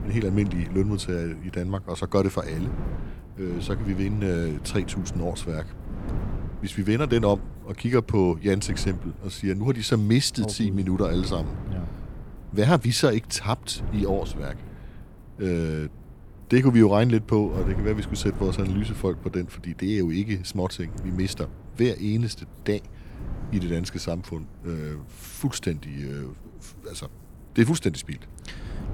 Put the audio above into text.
en helt almindelig lønmodtager i Danmark, og så gør det for alle, uh, så kan vi vinde uh, 3.000 års værk. Hvis vi vender den om og kigger på Jans eksempel og siger, nu har de så mistet oh, God. 10 minutter alle sammen, ja. hvad har vi så ikke tabt i årsværk? Øh, det kunne vi jo regne lidt på, og det kan være, at vi skulle sætte vores analysefolk på den, fordi det er jo ikke småting, vi mister hver eneste dag i det danske samfund. Øh, fuldstændig, øh, fuldstændig. Altså, det er fuldstændig spild.